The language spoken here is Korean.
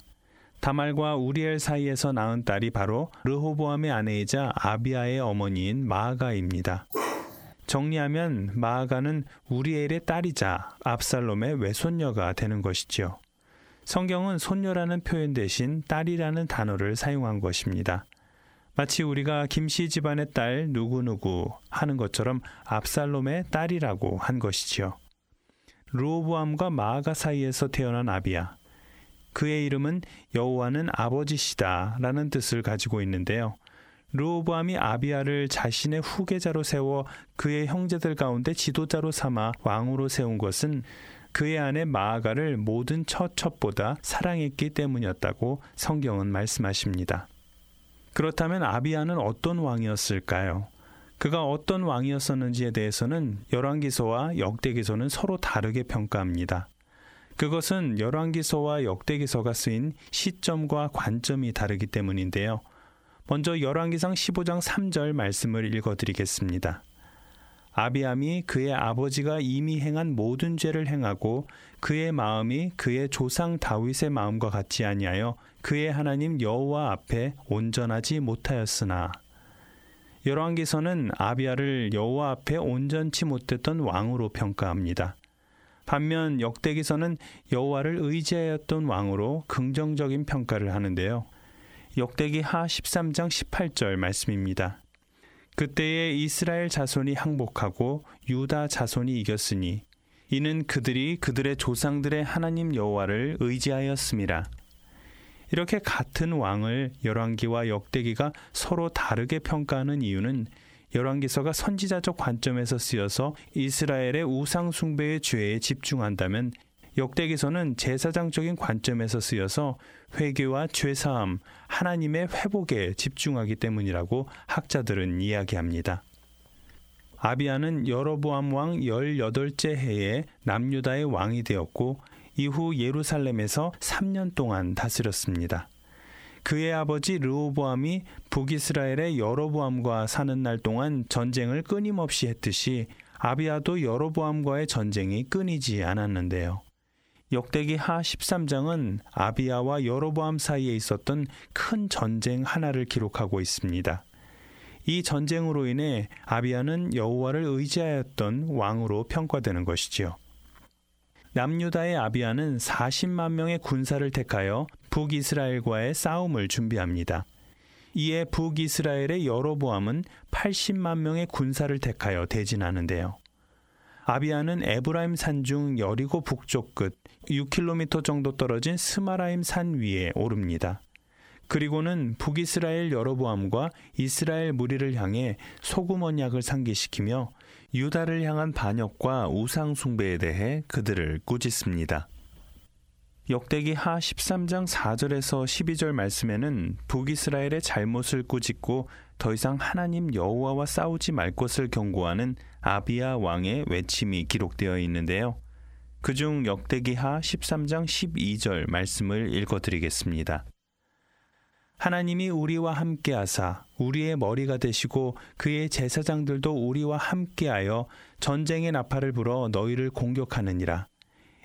다말과 우리엘 사이에서 낳은 딸이 바로 르호보암의 아내이자 아비아의 어머니인 마아가입니다. 정리하면 마아가는 우리엘의 딸이자 압살롬의 외손녀가 되는 것이지요. 성경은 손녀라는 표현 대신 딸이라는 단어를 사용한 것입니다. 마치 우리가 김씨 집안의 딸 누구 누구 하는 것처럼 압살롬의 딸이라고 한 것이지요. 르호브함과 마아가 사이에서 태어난 아비야. 그의 이름은 여호와는 아버지시다라는 뜻을 가지고 있는데요. 루오브암이 아비야를 자신의 후계자로 세워 그의 형제들 가운데 지도자로 삼아 왕으로 세운 것은 그의 안에 마아가를 모든 처첩보다 사랑했기 때문이었다고 성경은 말씀하십니다. 그렇다면 아비아는 어떤 왕이었을까요? 그가 어떤 왕이었었는지에 대해서는 열왕기서와 역대기서는 서로 다르게 평가합니다. 그것은 열왕기서와 역대기서가 쓰인 시점과 관점이 다르기 때문인데요. 먼저 열왕기상 15장 3절 말씀을 읽어 드리겠습니다. 아비암이 그의 아버지가 이미 행한 모든 죄를 행하고 그의 마음이 그의 조상 다윗의 마음과 같지 아니하여 그의 하나님 여호와 앞에 온전하지 못하였으나. 열왕기서는 아비아를 여호와 앞에 온전치 못했던 왕으로 평가합니다. 반면 역대기서는 여호와를 의지하였던 왕으로 긍정적인 평가를 하는데요. 역대기 하 13장 18절 말씀입니다. 그때에 이스라엘 자손이 항복하고 유다 자손이 이겼으니 이는 그들이 그들의 조상들의 하나님 여호와를 의지하였습니다 이렇게 같은 왕을 열왕기와 역대기가 서로 다르게 평가하는 이유는 열왕기서가 선지자적 관점에서 쓰여서 이스라엘의 우상 숭배의 죄에 집중한다면 역대기서는 제사장적인 관점에서 쓰여서 회개와 죄 사함. 하나님의 회복에 집중하기 때문이라고 학자들은 이야기합니다 아비아는 여로보암 왕 18째 해에 남유다의 왕이 되었고 이후 예루살렘에서 3년 동안 다스렸습니다 그의 아버지 르호보암이 북이스라엘의 여로보암과 사는 날 동안 전쟁을 끊임없이 했듯이 아비아도 여로보암과의 전쟁이 끊이지 않았는데요 역대기 하 13장은 아비아와 여로보암 사이에 있었던 큰 전쟁 하나를 기록하고 있습니다. 이 전쟁으로 인해 아비아는 여호와를 의지하였던 왕으로 평가되는 것이지요. 남유다의 아비아는 40만 명의 군사를 택하여 북이스라엘과의 싸움을 준비합니다. 이에 북이스라엘의 여로보암은 80만 명의 군사를 택하여 대진하는데요. 아비아는 에브라임산 중 여리고 북쪽 끝. 6km 정도 떨어진 스마라임 산 위에 오릅니다. 그리고는 북이스라엘 여러 보암과 이스라엘 무리를 향해 소금 원약을 상기시키며 유다를 향한 반역과 우상숭배에 대해 그들을 꾸짖습니다. 역대기 하 13장 4절에서 12절 말씀에는 북이스라엘의 잘못을 꾸짖고 더 이상 하나님 여호와와 싸우지 말 것을 경고하는 아비아 왕의 외침이 기록되어 있는데요. 그중 역대기하 13장 12절 말씀을 읽어 드리겠습니다. "하나님이 우리와 함께 하사 우리의 머리가 되시고 그의 제사장들도 우리와 함께 하여 전쟁의 나팔을 불어 너희를 공격하느니라.